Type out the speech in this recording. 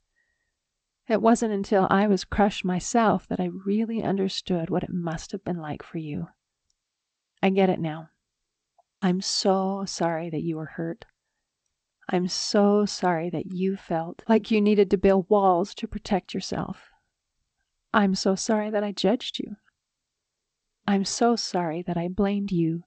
It wasn't until I was crushed myself that I really understood what it must have been like for you. I get it now. I'm so sorry that you were hurt. I'm so sorry that you felt like you needed to build walls to protect yourself. I'm so sorry that I judged you. I'm so sorry that I blamed you,